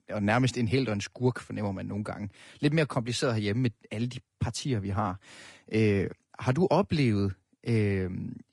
og nærmest en helt og en skurk, fornemmer man nogle gange. Lidt mere kompliceret herhjemme med alle de partier, vi har. Øh, har du oplevet,